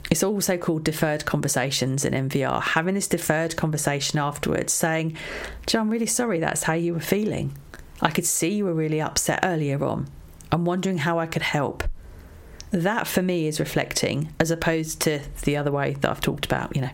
It's also called deferred conversations in NVR. Having this deferred conversation afterwards, saying, Joe, I'm really sorry that's how you were feeling. I could see you were really upset earlier on. I'm wondering how I could help. That for me is reflecting, as opposed to the other way that I've talked about. You know,